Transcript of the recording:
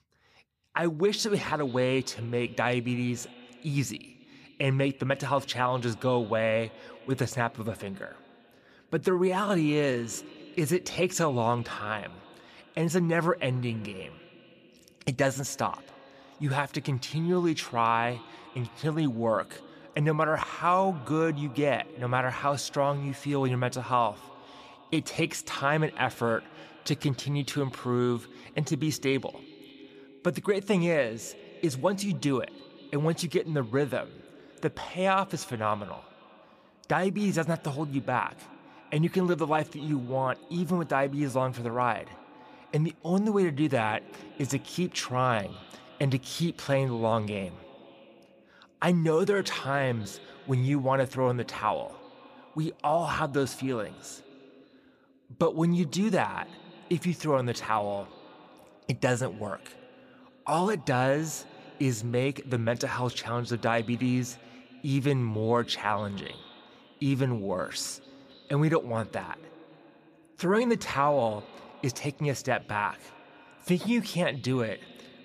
I wish that we had a way to make diabetes easy and make the mental health challenges go away with a snap of a finger but the reality is is it takes a long time and it's a never-ending game it doesn't stop you have to continually try and continually work and no matter how good you get no matter how strong you feel in your mental health, it takes time and effort to continue to improve and to be stable. But the great thing is, is once you do it and once you get in the rhythm, the payoff is phenomenal. Diabetes doesn't have to hold you back and you can live the life that you want even with diabetes long for the ride. And the only way to do that is to keep trying and to keep playing the long game. I know there are times when you want to throw in the towel. We all have those feelings but when you do that if you throw in the towel it doesn't work all it does is make the mental health challenge of diabetes even more challenging even worse and we don't want that throwing the towel is taking a step back thinking you can't do it